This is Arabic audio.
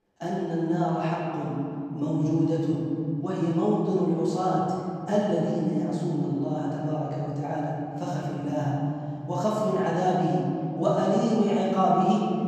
ان النار حق موجوده وهي موطن العصاة الذين يعصون الله تبارك وتعالى فخف الله وخف من عذابه واليم عقابه